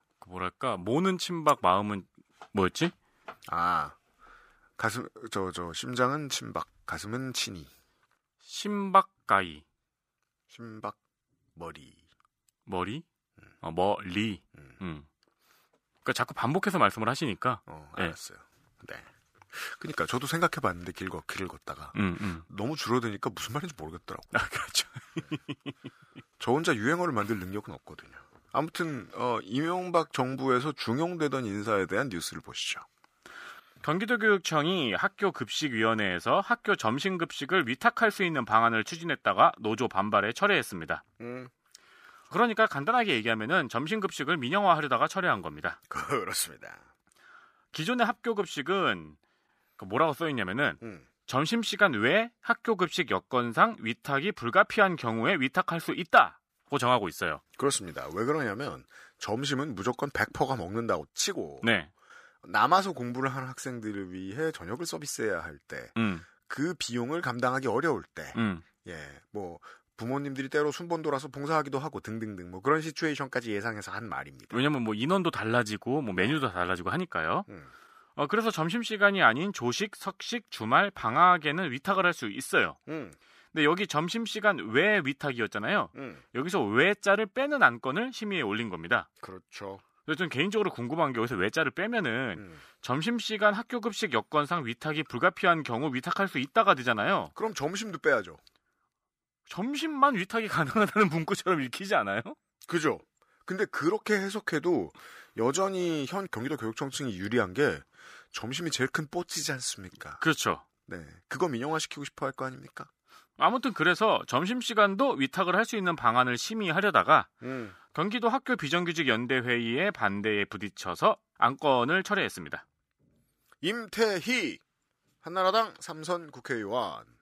그 뭐랄까, 모는 침박, 마음은, 뭐였지? 아, 가슴, 저, 저, 심장은 침박, 가슴은 치니. 심박가이. 심박머리. 신박 머리? 머리. 음, 어, 음. 음. 그니까 자꾸 반복해서 말씀을 하시니까. 어, 알았어요. 네. 네. 그니까 저도 생각해봤는데 길고 길걷, 길을 걷다가 음, 음. 너무 줄어드니까 무슨 말인지 모르겠더라고요. 저 혼자 유행어를 만들 능력은 없거든요. 아무튼 어, 이명박 정부에서 중용되던 인사에 대한 뉴스를 보시죠. 경기도교육청이 학교급식위원회에서 학교, 학교 점심급식을 위탁할 수 있는 방안을 추진했다가 노조 반발에 철회했습니다. 음. 그러니까 간단하게 얘기하면 점심급식을 민영화하려다가 철회한 겁니다. 그렇습니다. 기존의 학교급식은 뭐라고 써있냐면은, 점심시간 외 학교급식 여건상 위탁이 불가피한 경우에 위탁할 수 있다, 고정하고 있어요. 그렇습니다. 왜 그러냐면, 점심은 무조건 100%가 먹는다고 치고, 남아서 공부를 하는 학생들을 위해 저녁을 서비스해야 할 때, 음. 그 비용을 감당하기 어려울 때, 음. 예, 뭐, 부모님들이 때로 순번 돌아서 봉사하기도 하고 등등등, 뭐, 그런 시추에이션까지 예상해서 한 말입니다. 왜냐면 뭐, 인원도 달라지고, 뭐, 메뉴도 달라지고 하니까요. 어, 그래서 점심시간이 아닌 조식, 석식, 주말, 방학에는 위탁을 할수 있어요. 음. 근데 여기 점심시간 외 위탁이었잖아요. 음. 여기서 외자를 빼는 안건을 심의에 올린 겁니다. 그렇죠. 근데 전 개인적으로 궁금한 게 여기서 외자를 빼면은 음. 점심시간, 학교급식 여건상 위탁이 불가피한 경우 위탁할 수 있다가 되잖아요. 그럼 점심도 빼야죠. 점심만 위탁이 가능하다는 문구처럼 읽히지 않아요? 그죠? 근데 그렇게 해석해도 여전히 현 경기도 교육청 층이 유리한 게 점심이 제일 큰뽀찌지 않습니까? 그렇죠. 네. 그거 민영화시키고 싶어할 거 아닙니까? 아무튼 그래서 점심시간도 위탁을 할수 있는 방안을 심의하려다가 음. 경기도 학교 비정규직 연대회의에 반대에 부딪혀서 안건을 철회했습니다. 임태희 한나라당 삼선 국회의원